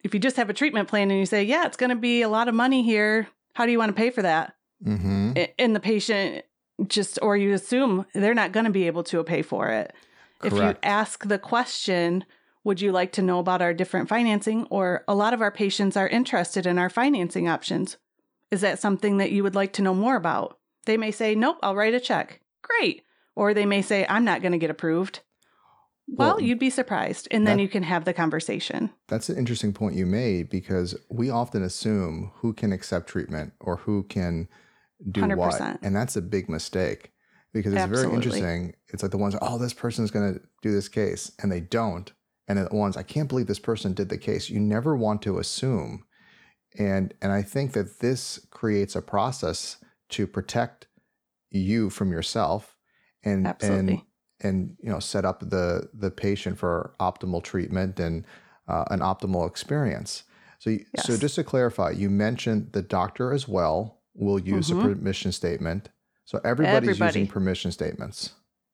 if you just have a treatment plan and you say yeah it's going to be a lot of money here how do you want to pay for that mm-hmm. and the patient just or you assume they're not going to be able to pay for it Correct. if you ask the question would you like to know about our different financing or a lot of our patients are interested in our financing options is that something that you would like to know more about they may say nope i'll write a check great or they may say i'm not going to get approved well, well you'd be surprised and that, then you can have the conversation that's an interesting point you made because we often assume who can accept treatment or who can do 100%. what and that's a big mistake because it's Absolutely. very interesting it's like the ones are, oh this person is going to do this case and they don't and then the ones i can't believe this person did the case you never want to assume and, and i think that this creates a process to protect you from yourself and, and and you know set up the the patient for optimal treatment and uh, an optimal experience. So yes. so just to clarify, you mentioned the doctor as well will use mm-hmm. a permission statement. So everybody's Everybody. using permission statements.